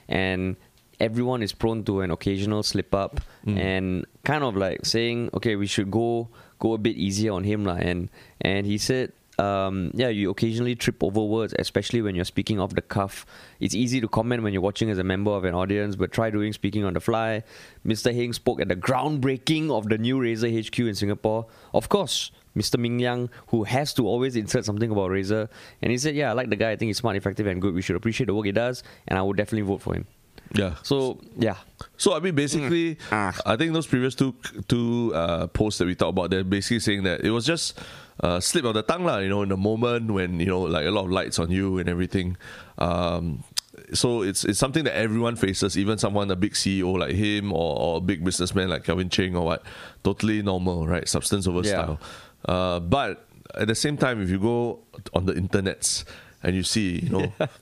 and everyone is prone to an occasional slip up, mm. and kind of like saying, okay, we should go. Go a bit easier on him like and, and he said, um, yeah, you occasionally trip over words, especially when you're speaking off the cuff. It's easy to comment when you're watching as a member of an audience, but try doing speaking on the fly. Mr. Hing spoke at the groundbreaking of the new Razer HQ in Singapore. Of course, Mr. Ming Yang, who has to always insert something about Razer and he said, Yeah, I like the guy, I think he's smart, effective, and good. We should appreciate the work he does, and I will definitely vote for him. Yeah. So yeah. So I mean, basically, mm. ah. I think those previous two two uh, posts that we talked about, they're basically saying that it was just uh, slip of the tongue, la, You know, in the moment when you know, like a lot of lights on you and everything. Um, so it's it's something that everyone faces, even someone a big CEO like him or, or a big businessman like Kevin Ching or what. Totally normal, right? Substance over yeah. style. Uh, but at the same time, if you go on the internet,s and you see, you know,